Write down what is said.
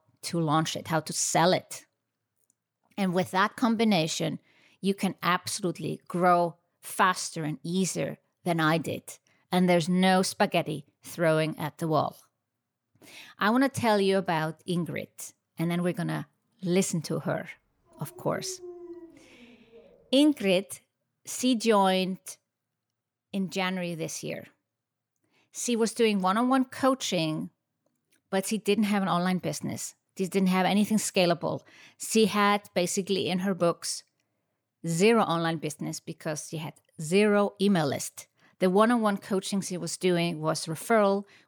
to launch it, how to sell it. And with that combination, you can absolutely grow faster and easier than I did. And there's no spaghetti throwing at the wall. I wanna tell you about Ingrid, and then we're gonna listen to her, of course. Ingrid, she joined in January this year. She was doing one on one coaching, but she didn't have an online business, she didn't have anything scalable. She had basically in her books zero online business because she had zero email list. The one on one coaching she was doing was referral,